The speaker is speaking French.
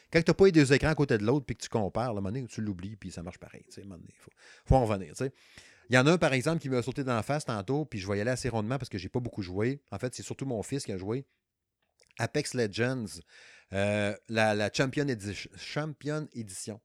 quand tu n'as pas les deux écrans à côté de l'autre, puis que tu compares là, moment donné, tu l'oublies, puis ça marche pareil. Il faut, faut en revenir. Il y en a un, par exemple, qui m'a sauté dans la face tantôt, puis je voyais aller assez rondement parce que je n'ai pas beaucoup joué. En fait, c'est surtout mon fils qui a joué Apex Legends, euh, la, la champion Edition.